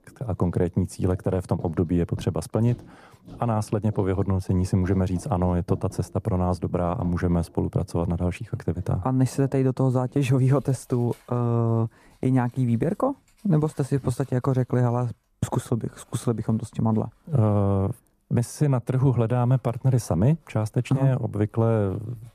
a konkrétní cíle, které v tom období je potřeba splnit. A následně po vyhodnocení si můžeme říct, ano, je to ta cesta pro nás dobrá a můžeme spolupracovat na dalších aktivitách. A než jste tady do toho zátěžového testu, je nějaký výběrko? Nebo jste si v podstatě jako řekli, hele, Zkusil bych, zkusili bychom to s tím madlem. My si na trhu hledáme partnery sami, částečně. Aha. Obvykle